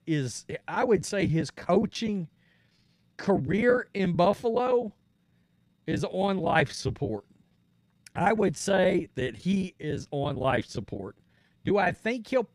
is, I would say, his coaching career in Buffalo is on life support. I would say that he is on life support. Do I think he'll